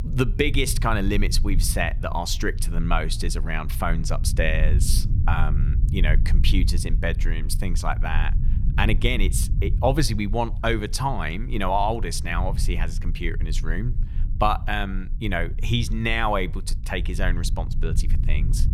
The biggest kind of limits we've set that are stricter than most is around phones upstairs, um, you know, computers in bedrooms, things like that. And again, it's it, obviously we want over time, you know, our oldest now obviously has his computer in his room, but, um, you know, he's now able to take his own responsibility for things.